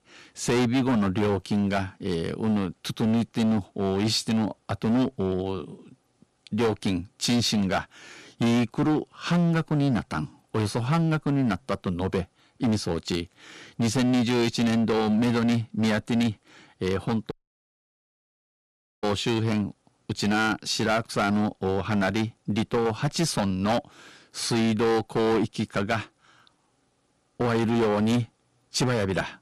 整備後の料金が、えー、うぬつつぬいての一室のあとの,後のお料金、賃金がいくる半額になったんおよそ半額になったと述べ意味装置2021年度をめどに宮てに、えー、本島周辺うちな白草の花莉離島八村の水道広域化が終えるように千葉やびら